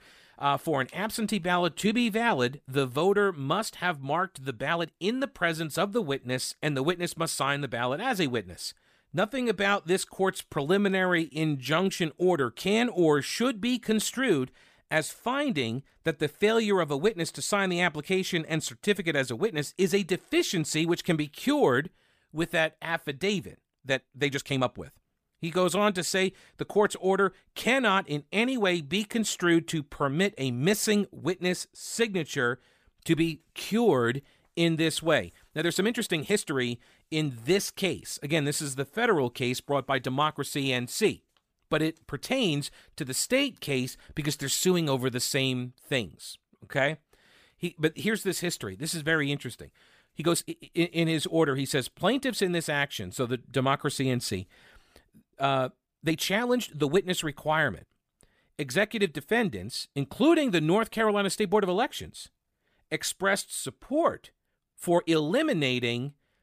uh, for an absentee ballot to be valid, the voter must have marked the ballot in the presence of the witness and the witness must sign the ballot as a witness. Nothing about this court's preliminary injunction order can or should be construed as finding that the failure of a witness to sign the application and certificate as a witness is a deficiency which can be cured with that affidavit that they just came up with. He goes on to say the court's order cannot in any way be construed to permit a missing witness signature to be cured in this way. Now there's some interesting history in this case. Again, this is the federal case brought by Democracy NC, but it pertains to the state case because they're suing over the same things. Okay? He but here's this history. This is very interesting. He goes in his order. He says, "Plaintiffs in this action, so the Democracy NC, uh, they challenged the witness requirement. Executive defendants, including the North Carolina State Board of Elections, expressed support for eliminating